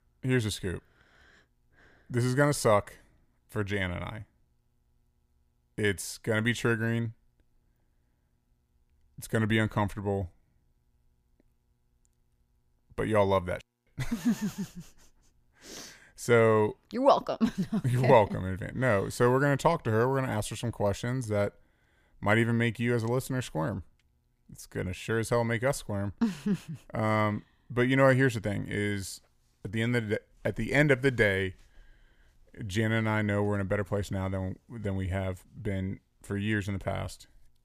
Here's a scoop. This is going to suck for Jan and I. It's going to be triggering. It's going to be uncomfortable. But y'all love that. so. You're welcome. okay. You're welcome. In advance. No. So, we're going to talk to her. We're going to ask her some questions that might even make you as a listener squirm. It's going to sure as hell make us squirm. um, but you know, here's the thing is at the end of the day, at the end of the day, Jen and I know we're in a better place now than than we have been for years in the past,